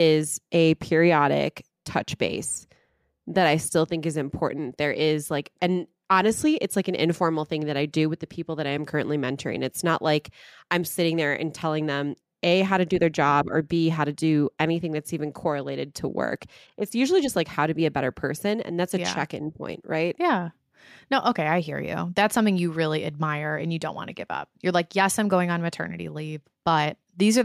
is a periodic touch base that I still think is important. There is like an Honestly, it's like an informal thing that I do with the people that I am currently mentoring. It's not like I'm sitting there and telling them A, how to do their job or B, how to do anything that's even correlated to work. It's usually just like how to be a better person. And that's a yeah. check in point, right? Yeah. No, okay, I hear you. That's something you really admire and you don't want to give up. You're like, yes, I'm going on maternity leave, but these